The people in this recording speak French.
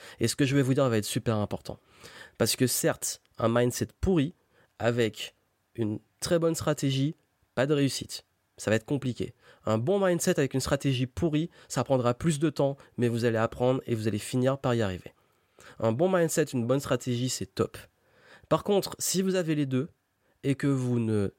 Et ce que je vais vous dire va être super important. Parce que certes, un mindset pourri avec une très bonne stratégie, pas de réussite. Ça va être compliqué. Un bon mindset avec une stratégie pourrie, ça prendra plus de temps, mais vous allez apprendre et vous allez finir par y arriver. Un bon mindset, une bonne stratégie, c'est top. Par contre, si vous avez les deux et que vous ne